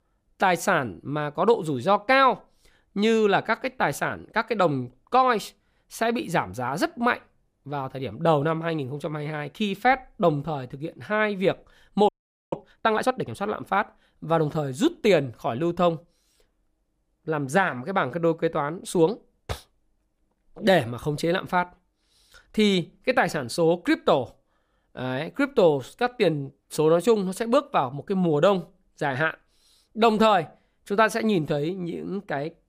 tài sản mà có độ rủi ro cao như là các cái tài sản, các cái đồng coins sẽ bị giảm giá rất mạnh vào thời điểm đầu năm 2022 khi Fed đồng thời thực hiện hai việc, một tăng lãi suất để kiểm soát lạm phát và đồng thời rút tiền khỏi lưu thông làm giảm cái bảng cân đối kế toán xuống để mà khống chế lạm phát thì cái tài sản số crypto ấy, crypto các tiền số nói chung nó sẽ bước vào một cái mùa đông dài hạn đồng thời chúng ta sẽ nhìn thấy những cái